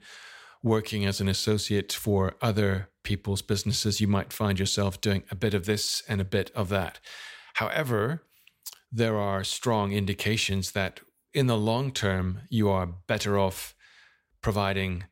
working as an associate for other people's businesses, you might find yourself doing a bit of this and a bit of that. However, there are strong indications that in the long term, you are better off providing